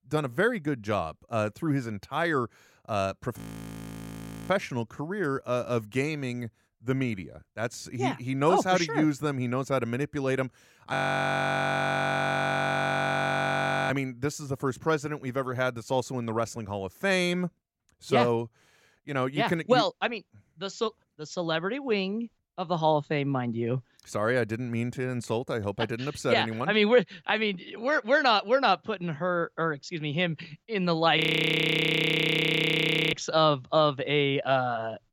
done a very good job, uh, through his entire, uh, professional career uh, of gaming the media. That's, he, yeah. he knows oh, how to sure. use them, he knows how to manipulate them. I mean, this is the first president we've ever had that's also in the wrestling hall of fame. So, yeah. you know, you yeah. can, well, you, I mean, the so the celebrity wing of the hall of fame mind you sorry i didn't mean to insult i hope i didn't upset yeah, anyone i mean we're i mean are we're, we're not we're not putting her or excuse me him in the likes of of a